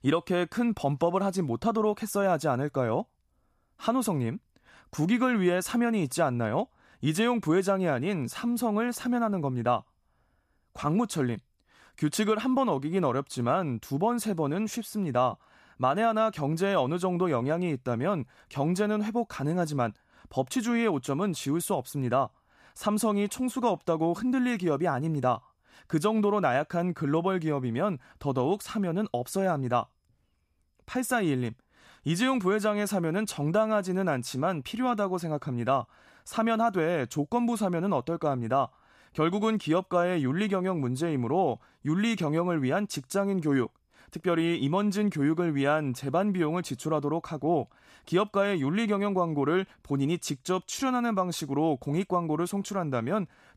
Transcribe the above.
이렇게 큰 범법을 하지 못하도록 했어야 하지 않을까요? 한우성님, 국익을 위해 사면이 있지 않나요? 이재용 부회장이 아닌 삼성을 사면하는 겁니다. 광무철님, 규칙을 한번 어기긴 어렵지만 두 번, 세 번은 쉽습니다. 만에 하나 경제에 어느 정도 영향이 있다면 경제는 회복 가능하지만 법치주의의 오점은 지울 수 없습니다. 삼성이 총수가 없다고 흔들릴 기업이 아닙니다. 그 정도로 나약한 글로벌 기업이면 더더욱 사면은 없어야 합니다. 8421님, 이재용 부회장의 사면은 정당하지는 않지만 필요하다고 생각합니다. 사면하되 조건부 사면은 어떨까합니다. 결국은 기업가의 윤리경영 문제이므로 윤리경영을 위한 직장인 교육, 특별히 임원진 교육을 위한 재반 비용을 지출하도록 하고 기업가의 윤리경영 광고를 본인이 직접 출연하는 방식으로 공익 광고를 송출한다면